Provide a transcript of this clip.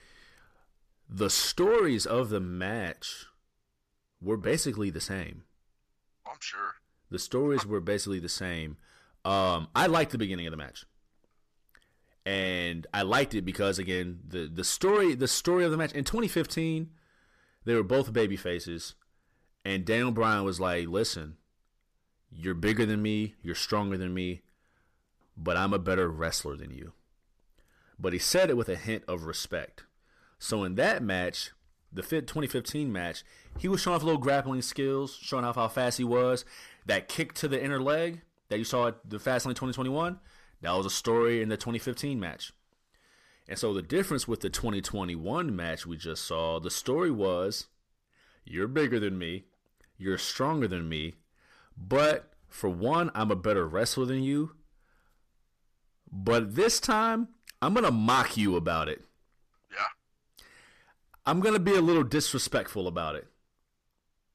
The stories of the match were basically the same. I'm sure. The stories were basically the same. Um, I liked the beginning of the match. And I liked it because, again, the the story the story of the match in 2015, they were both baby faces. and Daniel Bryan was like, "Listen, you're bigger than me, you're stronger than me, but I'm a better wrestler than you." But he said it with a hint of respect. So in that match, the 2015 match, he was showing off a little grappling skills, showing off how fast he was. That kick to the inner leg that you saw at the Fastlane 2021 that was a story in the 2015 match and so the difference with the 2021 match we just saw the story was you're bigger than me you're stronger than me but for one i'm a better wrestler than you but this time i'm gonna mock you about it yeah i'm gonna be a little disrespectful about it